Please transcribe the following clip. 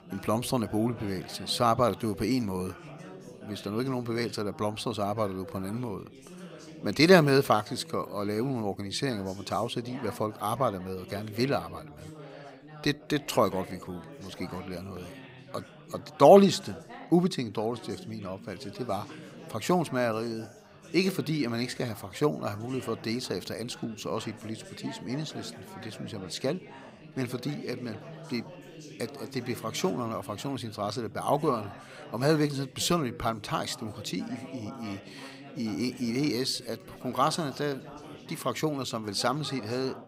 en blomstrende boligbevægelse, så arbejder du jo på en måde. Hvis der nu ikke er nogen bevægelser, der blomstrer, så arbejder du på en anden måde. Men det der med faktisk at, at lave nogle organiseringer, hvor man tager sig i, hvad folk arbejder med og gerne vil arbejde med, det, det tror jeg godt, vi kunne måske godt lære noget af. Og, og det dårligste, ubetinget dårligste efter min opfattelse, det var fraktionsmærket. Ikke fordi, at man ikke skal have fraktioner og have mulighed for at dele sig efter anskuelse, også i et politisk parti som enhedslisten, for det synes jeg, man skal, men fordi, at, man bliver, at, at det bliver fraktionerne og fraktionens interesser, der bliver afgørende. Og man havde virkelig sådan et besønderligt parlamentarisk demokrati i... i, i i i, I ES, at på kongresserne der de fraktioner som vel samlet set havde